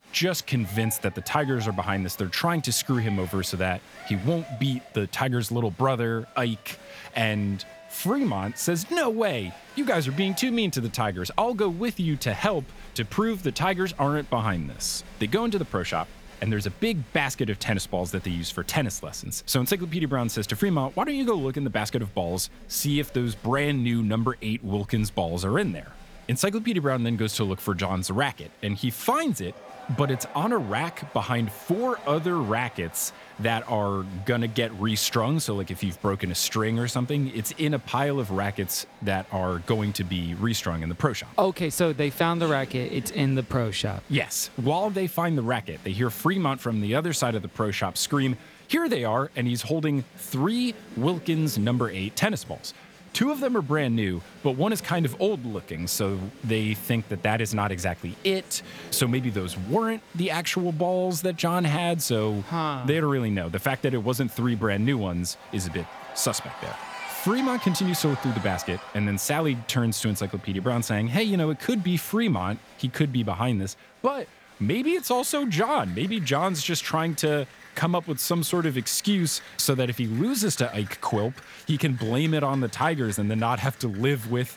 just convinced that the tigers are behind this they're trying to screw him over so that he won't beat the tiger's little brother ike and fremont says no way you guys are being too mean to the tigers i'll go with you to help to prove the tigers aren't behind this they go into the pro shop and there's a big basket of tennis balls that they use for tennis lessons. So Encyclopedia Brown says to Fremont, why don't you go look in the basket of balls, see if those brand new number eight Wilkins balls are in there? Encyclopedia Brown then goes to look for John's racket, and he finds it. But it's on a rack behind four other rackets that are gonna get restrung. So, like if you've broken a string or something, it's in a pile of rackets that are going to be restrung in the pro shop. Okay, so they found the racket, it's in the pro shop. Yes. While they find the racket, they hear Fremont from the other side of the pro shop scream, Here they are. And he's holding three Wilkins number no. eight tennis balls. Two of them are brand new, but one is kind of old looking. So they think that that is not exactly it. So maybe those weren't the actual balls that John had. So huh. they don't really know. The fact that it wasn't three brand new ones is a bit suspect there. Fremont continues to look through the basket, and then Sally turns to Encyclopedia Brown saying, hey, you know, it could be Fremont. He could be behind this, but maybe it's also John. Maybe John's just trying to. Come up with some sort of excuse so that if he loses to Ike Quilp, he can blame it on the Tigers and then not have to live with